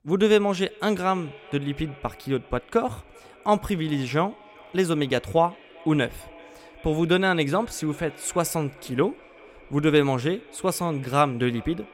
vous devez manger 1 gramme de lipides par kilo de poids de corps en privilégiant les oméga 3 ou 9. Pour vous donner un exemple, si vous faites 60 kilos, vous devez manger 60 grammes de lipides